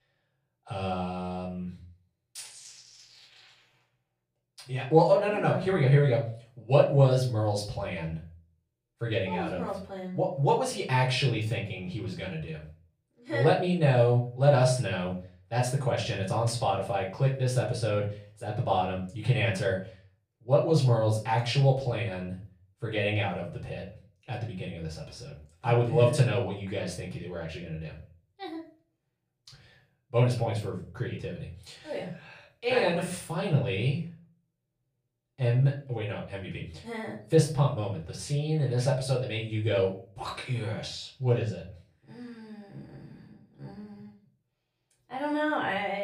Um. Yeah. Well. Oh I no! No know. no! Here we go. Here we go. What was Merle's plan? For getting what out was of plan? What, what was he actually thinking he was gonna do? let me know. Let us know. That's the question. It's on Spotify. Click this episode. It's at the bottom. You can answer. What was Merle's actual plan for getting out of the pit at the beginning of this episode? I would love to know what you guys think they were actually gonna do. Bonus points for creativity. Oh yeah. And Probably. finally. M wait no MVP fist pump moment the scene in this episode that made you go fuck yes what is it mm-hmm. I don't know I, I